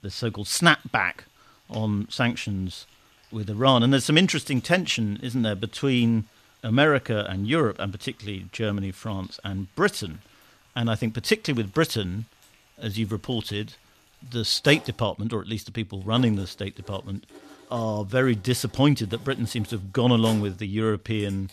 the so called snapback on sanctions. With Iran. And there's some interesting tension, isn't there, between America and Europe, and particularly Germany, France, and Britain. And I think, particularly with Britain, as you've reported, the State Department, or at least the people running the State Department, are very disappointed that Britain seems to have gone along with the European